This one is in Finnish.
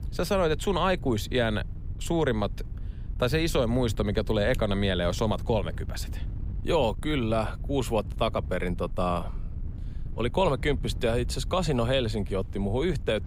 sä sanoit, että sun aikuisien suurimmat, tai se isoin muisto, mikä tulee ekana mieleen, on omat kolmekymäset. Joo, kyllä. Kuusi vuotta takaperin tota... Oli kolmekymppistä ja itse Kasino Helsinki otti muhun